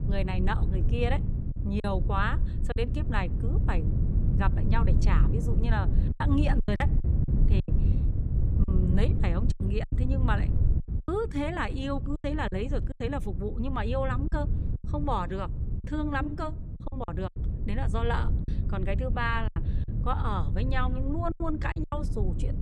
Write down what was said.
người này nợ người kia đấy nhiều quá xong đến kiếp này cứ phải gặp lại nhau để trả ví dụ như là đã nghiện rồi đấy thì lấy phải ông chồng nghiện thế nhưng mà lại cứ thế là yêu cứ thế là lấy rồi cứ thế là phục vụ nhưng mà yêu lắm cơ không bỏ được thương lắm cơ không bỏ được đấy là do lỡ còn cái thứ ba là có ở với nhau nhưng luôn luôn cãi nhau dù chuyện